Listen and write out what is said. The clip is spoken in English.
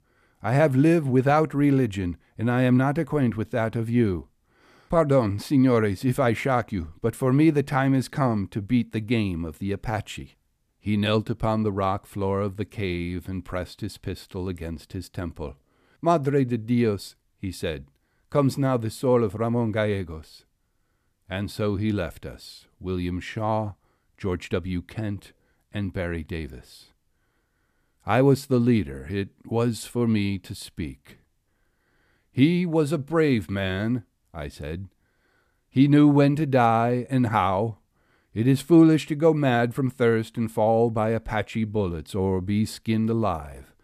I have lived without religion, and I am not acquainted with that of you. Pardon, Senores, if I shock you. But for me, the time has come to beat the game of the Apache. He knelt upon the rock floor of the cave and pressed his pistol against his temple. Madre de Dios, he said, comes now the soul of Ramon Gallegos. And so he left us. William Shaw, George W. Kent. And Barry Davis. I was the leader. It was for me to speak. He was a brave man, I said. He knew when to die and how. It is foolish to go mad from thirst and fall by Apache bullets or be skinned alive.